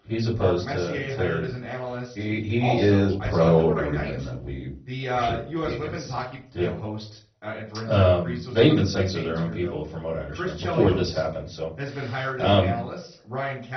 He's opposed to to. He is pro everything that we should be against. Yeah. Um, they even censor their own people, from what I understand, before mm-hmm. this happened. So, um,